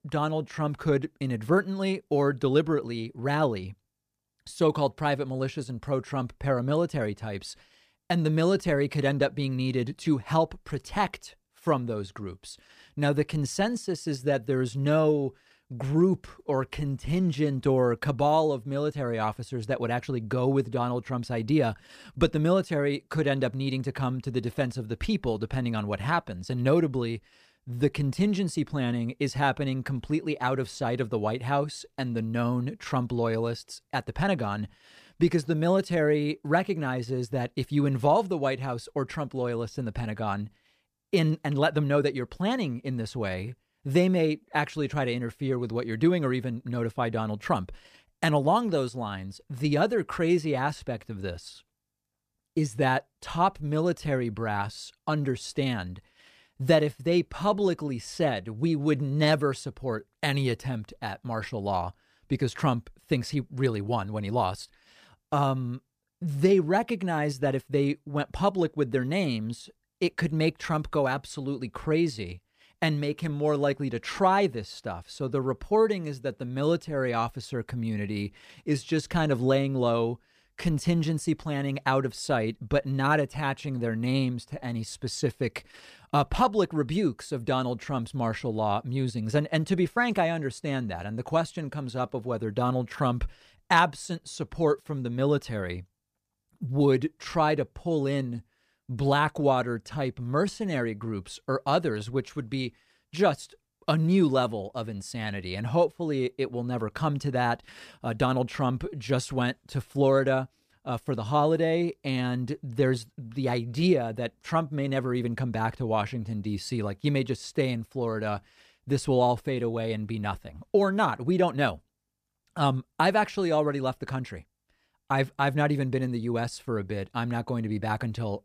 Donald Trump could inadvertently or deliberately rally so called private militias and pro Trump paramilitary types, and the military could end up being needed to help protect from those groups. Now, the consensus is that there's no group or contingent or cabal of military officers that would actually go with Donald Trump's idea but the military could end up needing to come to the defense of the people depending on what happens and notably the contingency planning is happening completely out of sight of the white house and the known trump loyalists at the pentagon because the military recognizes that if you involve the white house or trump loyalists in the pentagon in and let them know that you're planning in this way they may actually try to interfere with what you're doing or even notify Donald Trump. And along those lines, the other crazy aspect of this is that top military brass understand that if they publicly said, we would never support any attempt at martial law because Trump thinks he really won when he lost, um, they recognize that if they went public with their names, it could make Trump go absolutely crazy. And make him more likely to try this stuff. So the reporting is that the military officer community is just kind of laying low, contingency planning out of sight, but not attaching their names to any specific uh, public rebukes of Donald Trump's martial law musings. And, and to be frank, I understand that. And the question comes up of whether Donald Trump, absent support from the military, would try to pull in. Blackwater type mercenary groups or others, which would be just a new level of insanity. And hopefully it will never come to that. Uh, Donald Trump just went to Florida uh, for the holiday. And there's the idea that Trump may never even come back to Washington, D.C. Like you may just stay in Florida. This will all fade away and be nothing or not. We don't know. Um, I've actually already left the country. I've I've not even been in the U.S. for a bit. I'm not going to be back until